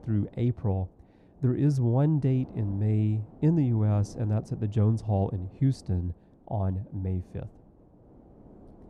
through April, there is one date in May in the US, and that's at the Jones Hall in Houston. On May 5th.